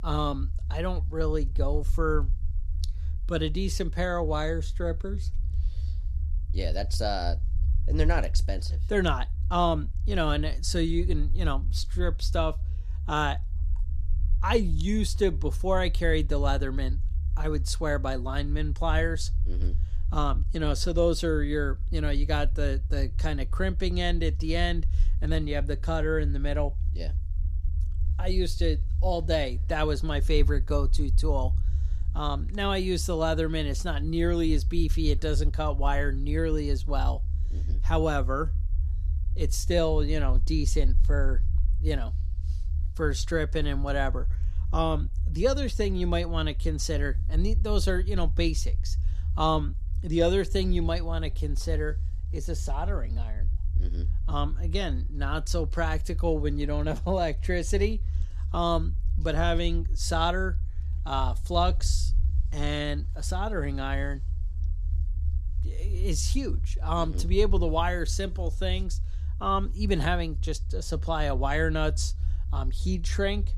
Um, I don't really go for, but a decent pair of wire strippers. Yeah, that's, uh, and they're not expensive. They're not. Um, you know, and so you can, you know, strip stuff. Uh, I used to, before I carried the Leatherman, I would swear by lineman pliers. Mm-hmm. Um, you know, so those are your, you know, you got the the kind of crimping end at the end and then you have the cutter in the middle. Yeah. I used it all day. That was my favorite go-to tool. Um, now I use the Leatherman. It's not nearly as beefy. It doesn't cut wire nearly as well. Mm-hmm. However, it's still, you know, decent for, you know, for stripping and whatever. Um, the other thing you might want to consider and the, those are, you know, basics. Um, the other thing you might want to consider is a soldering iron. Mm-hmm. Um, again, not so practical when you don't have electricity, um, but having solder, uh, flux, and a soldering iron is huge. Um, mm-hmm. To be able to wire simple things, um, even having just a supply of wire nuts, um, heat shrink